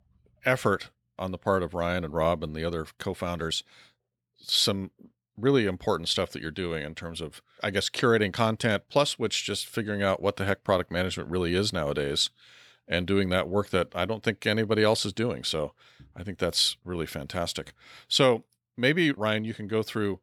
effort on the part of Ryan and Rob and the other co founders. Some really important stuff that you're doing in terms of, I guess, curating content, plus, which just figuring out what the heck product management really is nowadays and doing that work that I don't think anybody else is doing. So I think that's really fantastic. So maybe, Ryan, you can go through.